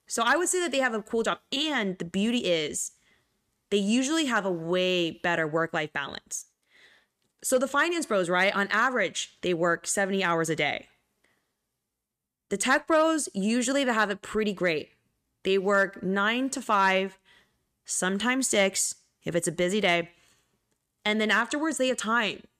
So I would say that they have a cool job. And the beauty is they usually have a way better work-life balance. So the finance bros, right, on average, they work 70 hours a day. The tech bros usually they have it pretty great. They work nine to five, sometimes six, if it's a busy day. And then afterwards they have time.